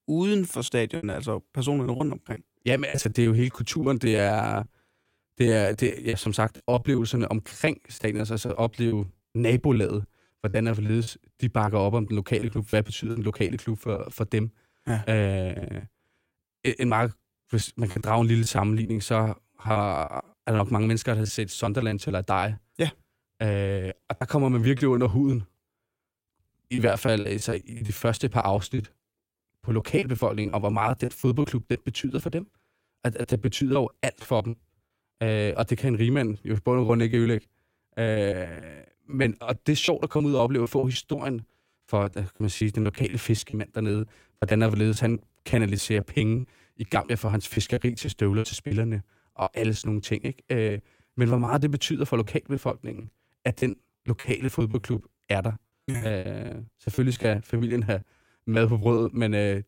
uden for stadion, altså personerne rundt omkring. Jamen, altså, det er jo hele kulturen, det er, det er, det er ja, som sagt, oplevelserne omkring stadionet, altså at opleve nabolaget, hvordan er forledes, de bakker op om den lokale klub, hvad betyder den lokale klub for, for dem? Ja. Øh, en, en mark- hvis man kan drage en lille sammenligning, så har, er der nok mange mennesker, der har set Sunderland til dig. Ja. Øh, og der kommer man virkelig under huden, i hvert fald så i de første par afsnit, på lokalbefolkningen, og hvor meget den fodboldklub den betyder for dem. At, at det betyder jo alt for dem. Øh, og det kan en rimand jo på grund ikke ødelægge. Øh, men Og det er sjovt at komme ud og opleve at få historien for der, kan man sige, den lokale fiskemand dernede, hvordan er hvorledes han kanaliserer penge i Gambia for hans fiskeri til støvler til spillerne og alle sådan nogle ting. Ikke? Øh, men hvor meget det betyder for lokalbefolkningen, at den lokale fodboldklub er der. Ja. Øh, selvfølgelig skal familien have mad på brød, men